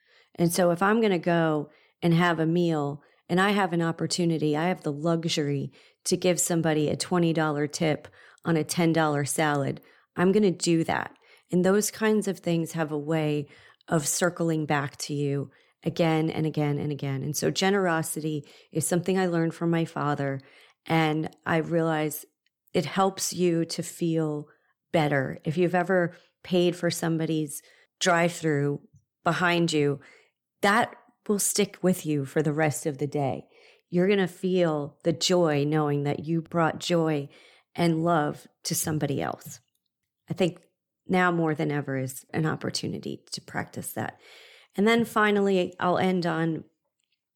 And so if I'm going to go and have a meal and I have an opportunity, I have the luxury to give somebody a $20 tip on a $10 salad, I'm going to do that. And those kinds of things have a way of circling back to you. Again and again and again. And so, generosity is something I learned from my father. And I realize it helps you to feel better. If you've ever paid for somebody's drive through behind you, that will stick with you for the rest of the day. You're going to feel the joy knowing that you brought joy and love to somebody else. I think now more than ever is an opportunity to practice that. And then finally, I'll end on